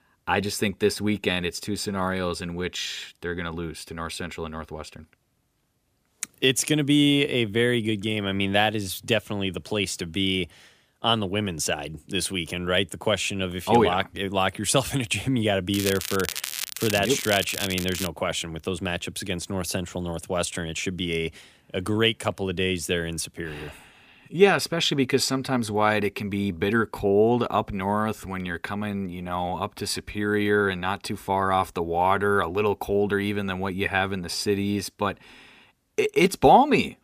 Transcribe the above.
I just think this weekend it's two scenarios in which they're going to lose to North Central and Northwestern. It's going to be a very good game. I mean, that is definitely the place to be on the women's side this weekend, right? The question of if you oh, lock, yeah. lock yourself in a gym, you got to be there for, for that yep. stretch. I mean, there's no question. With those matchups against North Central Northwestern, it should be a, a great couple of days there in Superior. Yeah, especially because sometimes wide it can be bitter cold up north when you're coming, you know, up to Superior and not too far off the water, a little colder even than what you have in the cities, but it's balmy.